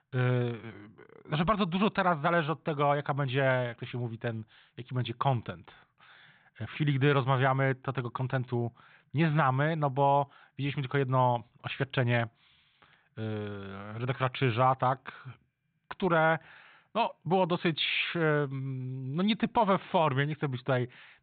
yy, że bardzo dużo teraz zależy od tego, jaka będzie, jak to się mówi, ten, jaki będzie kontent. W chwili, gdy rozmawiamy, to tego kontentu nie znamy, no bo widzieliśmy tylko jedno oświadczenie yy, redaktora Czyża, tak, które. No, było dosyć no, nietypowe w formie, nie chcę być tutaj